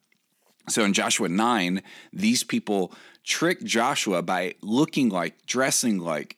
so in joshua 9 these people trick joshua by looking like dressing like